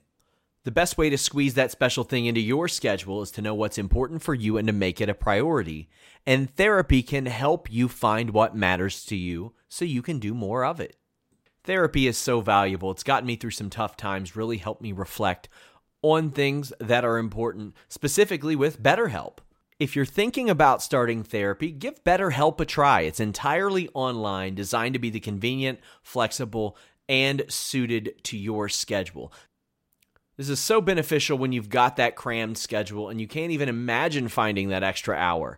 The best way to squeeze that special thing into your schedule is to know what's important for you and to make it a priority. And therapy can help you find what matters to you so you can do more of it. Therapy is so valuable. It's gotten me through some tough times, really helped me reflect on things that are important, specifically with BetterHelp. If you're thinking about starting therapy, give BetterHelp a try. It's entirely online, designed to be the convenient, flexible, and suited to your schedule. This is so beneficial when you've got that crammed schedule and you can't even imagine finding that extra hour.